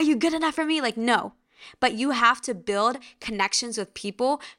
you good enough for me? Like, no. But you have to build connections with people